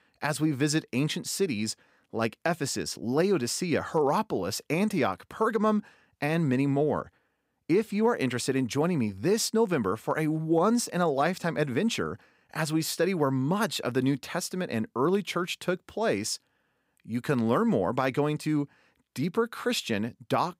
as we visit ancient cities. Like Ephesus, Laodicea, Hierapolis, Antioch, Pergamum, and many more. If you are interested in joining me this November for a once in a lifetime adventure as we study where much of the New Testament and early church took place, you can learn more by going to